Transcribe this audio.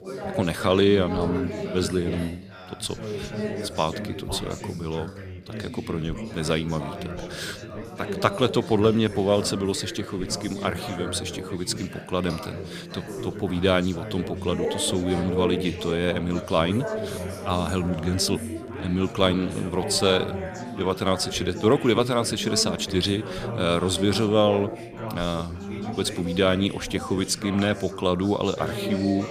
jako nechali a nám odvezli jenom to, co zpátky, to, co jako bylo tak jako pro ně nezajímavý. Tak tak, takhle to podle mě po válce bylo se štěchovickým archivem, se štěchovickým pokladem. Ten, to, to, povídání o tom pokladu, to jsou jenom dva lidi, to je Emil Klein a Helmut Gensel. Emil Klein v roce 1960, do roku 1964 eh, rozvěřoval eh, vůbec povídání o štěchovickým ne pokladu, ale archivu